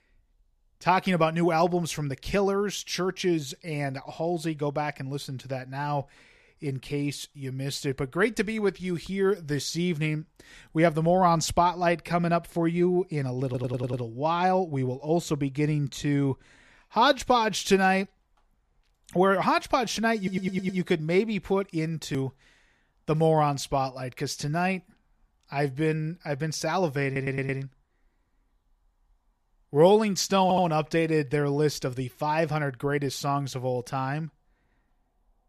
talking about new albums from the killers churches and halsey go back and listen to that now in case you missed it but great to be with you here this evening we have the moron spotlight coming up for you in a little while we will also be getting to hodgepodge tonight where hodgepodge tonight you could maybe put into the moron spotlight because tonight i've been i've been salivating Rolling Stone updated their list of the 500 greatest songs of all time.